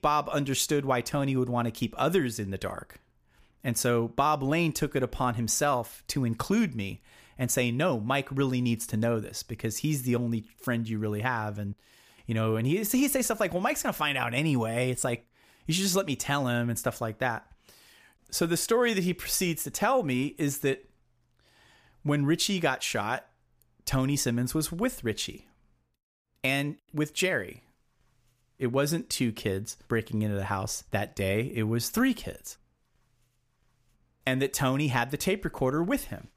Bob understood why Tony would want to keep others in the dark, and so Bob Lane took it upon himself to include me and say, "No, Mike really needs to know this because he's the only friend you really have." And you know, and he he say stuff like, "Well, Mike's going to find out anyway." It's like you should just let me tell him and stuff like that. So, the story that he proceeds to tell me is that when Richie got shot, Tony Simmons was with Richie and with Jerry. It wasn't two kids breaking into the house that day, it was three kids. And that Tony had the tape recorder with him